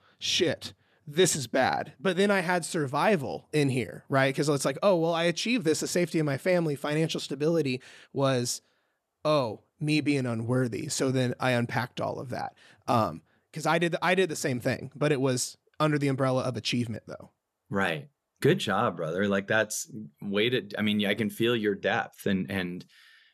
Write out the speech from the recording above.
shit this is bad but then i had survival in here right because it's like oh well i achieved this the safety of my family financial stability was oh me being unworthy so then i unpacked all of that um because i did i did the same thing but it was under the umbrella of achievement though Right. Good job, brother. Like that's way to I mean, I can feel your depth and and